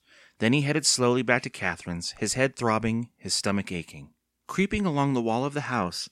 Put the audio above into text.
then he headed slowly back to Katherine's, his head throbbing, his stomach aching. Creeping along the wall of the house,